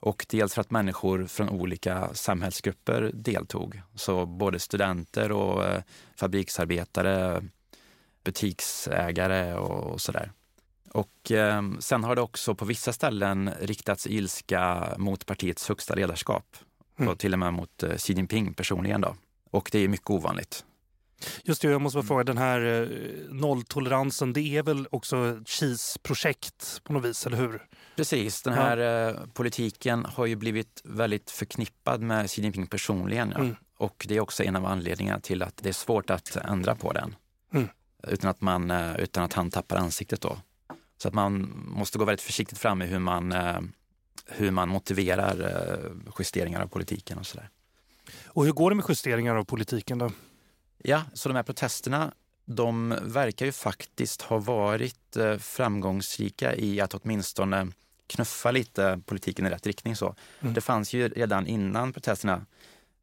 Och dels för att människor från olika samhällsgrupper deltog. Så både studenter, och fabriksarbetare, butiksägare och, och sådär. Och eh, sen har det också på vissa ställen riktats ilska mot partiets högsta ledarskap, mm. Och till och med mot eh, Xi Jinping personligen. Då. Och det är mycket ovanligt. Just det, jag måste bara fråga, mm. den här eh, nolltoleransen, det är väl också ett cheese på något vis, eller hur? Precis, den här mm. politiken har ju blivit väldigt förknippad med Xi Jinping personligen. Ja. Mm. Och det är också en av anledningarna till att det är svårt att ändra på den, mm. utan, att man, utan att han tappar ansiktet då. Så att man måste gå väldigt försiktigt fram i hur man, eh, hur man motiverar eh, justeringar av politiken och så där. Och hur går det med justeringar av politiken då? Ja, så de här protesterna, de verkar ju faktiskt ha varit eh, framgångsrika i att åtminstone knuffa lite politiken i rätt riktning. Så. Mm. Det fanns ju redan innan protesterna